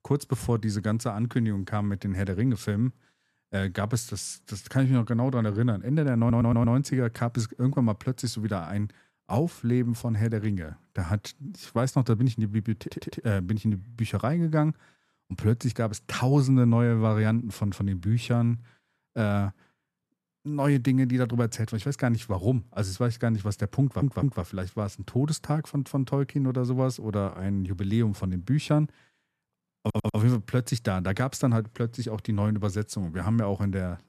kurz bevor diese ganze Ankündigung kam mit den Herr der Ringe-Filmen, äh, gab es das, das kann ich mich noch genau daran erinnern. Ende der 90er gab es irgendwann mal plötzlich so wieder ein Aufleben von Herr der Ringe. Da hat, ich weiß noch, da bin ich in die, Bibli- äh, bin ich in die Bücherei gegangen und plötzlich gab es tausende neue Varianten von, von den Büchern. Äh, neue Dinge, die da drüber erzählt wurden. Ich weiß gar nicht, warum. Also ich weiß gar nicht, was der Punkt war. Vielleicht war es ein Todestag von, von Tolkien oder sowas oder ein Jubiläum von den Büchern. Auf jeden Fall plötzlich da. Da gab es dann halt plötzlich auch die neuen Übersetzungen. Wir haben ja auch in der